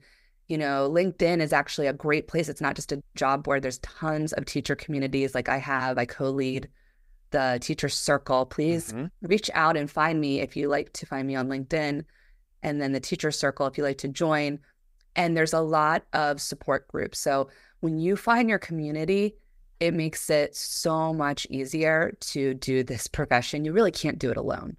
you know, LinkedIn is actually a great place. It's not just a job board. There's tons of teacher communities like I have. I co lead the teacher circle. Please mm-hmm. reach out and find me if you like to find me on LinkedIn and then the teacher circle if you like to join. And there's a lot of support groups. So when you find your community, it makes it so much easier to do this profession. You really can't do it alone.